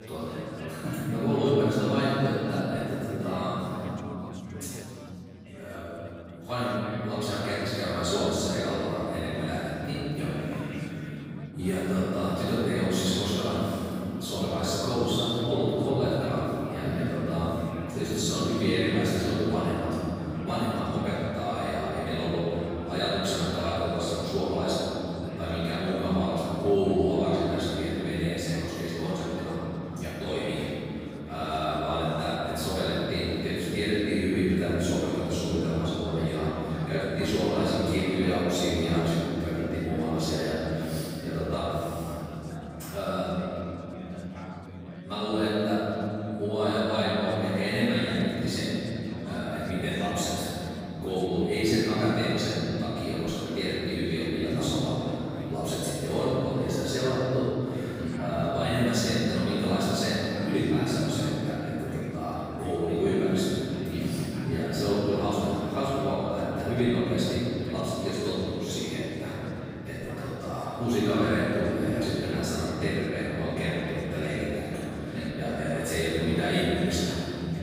tuota? no, kouluympäristö vaihtui, että, että tota, äh, vanhin, lapsihan kerkesi käymään Suomessa eka luokan ennen kuin me lähdettiin. Joo. Ja, tota, tytöt ei ollut siis koskaan suomalaisessa koulussa ollut, olleetkaan. Ja, mm-hmm. ja tota, tietysti se on hyvin erilaista silloin, kun vanhemmat, vanhemmat opettaa. Ja ei meillä ollut ajatuksenakaan, että niin suomalaista tai minkään muunkaan maalaista koulua varsinaisesti viety veneeseen, koska ei se konseptina ja. toimi vaan että, että sovellettiin. Tietysti tiedettiin hyvin, mitä Suomen opetussuunnitelmassa on ja käytettiin suomalaisia kirjoja osin ja sitten käytettiin muun ja Ja tota, ö, mä luulen, että mua ja vaimo ehkä enemmän jännitti se, että miten lapset kouluun. Ei sen akateemisen takia, koska me tiedettiin hyvin, että millä tasolla – Lapset sitten on, kun oltiin sitä seurattu, mm. äh, vaan enemmän se, että no minkälaista se ylipäänsä on se, että, että tota, koulu on niin ympäristönä. Ja. Ja se on ollut kyllä hauska, hauska huomata, että hyvin nopeasti lapset ei tottunut siihen, että, että tota, uusia kavereita tulee ja sitten mennään sanoa, että terve, mä oon kerttu, että leikitäänkö. Niin. Ja, ja, että se ei ole niin kuin mitään ihmeellistä.